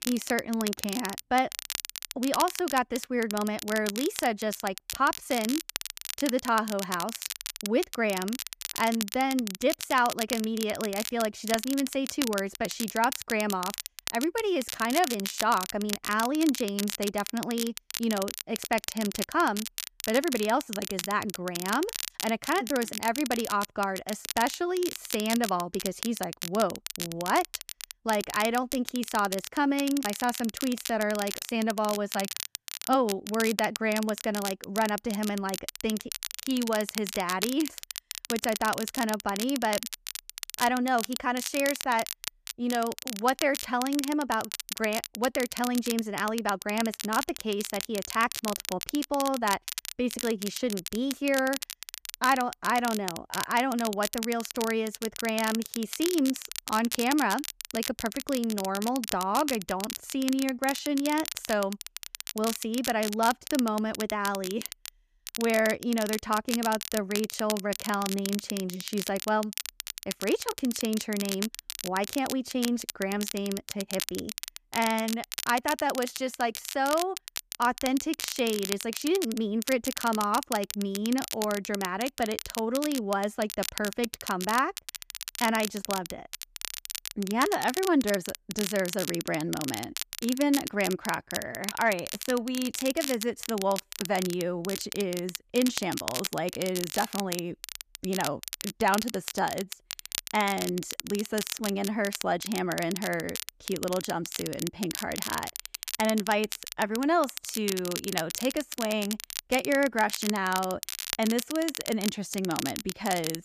he certainly can't but we also got this weird moment where lisa just like pops in to the tahoe house with graham and then dips out like immediately. I feel like she doesn't even say two words, but she drops Graham off. Everybody is kind of in shock. I mean, Allie and James, they definitely, you know, expect him to come, but everybody else is like, is that Graham? And it kind of throws everybody off guard, especially Sandoval, because he's like, whoa, what? Like, I don't think he saw this coming. I saw some tweets that are like, Sandoval was like, oh, worried that Graham was going to like run up to him and like think he was his daddy which I thought was kind of funny but I don't know he kind of shares that you know what they're telling him about Gra- what they're telling James and Allie about Graham is not the case that he attacked multiple people that basically he shouldn't be here I don't I don't know I don't know what the real story is with Graham he seems on camera like a perfectly normal dog I don't see any aggression yet so we'll see but I loved the moment with Allie where you know they're talking about the rachel raquel name change and she's like well if rachel can change her name why can't we change graham's name to hippie and i thought that was just like so authentic shade it's like she didn't mean for it to come off like mean or dramatic but it totally was like the perfect comeback and i just loved it yeah everyone deserves a rebrand moment even graham cracker all right so we take a visit to the wolf venue which is in shambles like it is definitely you know down to the studs and lisa's swinging her sledgehammer in her cute little jumpsuit and pink hard hat and invites everyone else to you know take a swing get your aggression out and this was an interesting moment